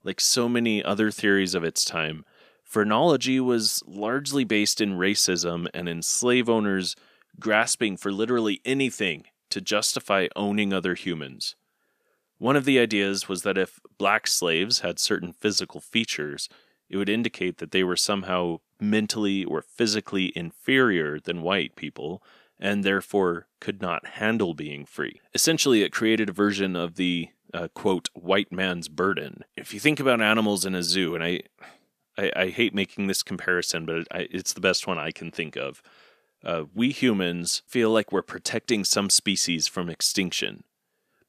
like so many other theories of its time, phrenology was largely based in racism and in slave owners grasping for literally anything to justify owning other humans one of the ideas was that if black slaves had certain physical features it would indicate that they were somehow mentally or physically inferior than white people and therefore could not handle being free essentially it created a version of the uh, quote white man's burden. if you think about animals in a zoo and i i, I hate making this comparison but I, it's the best one i can think of uh, we humans feel like we're protecting some species from extinction.